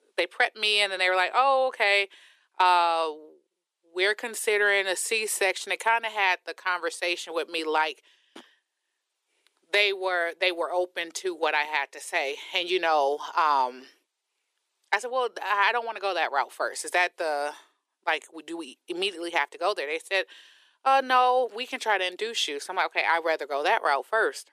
they prepped me in, and then they were like, oh okay, uh, we're considering a C-section. They kind of had the conversation with me like they were they were open to what i had to say and you know um i said well i don't want to go that route first is that the like do we immediately have to go there they said uh, no we can try to induce you so i'm like okay i'd rather go that route first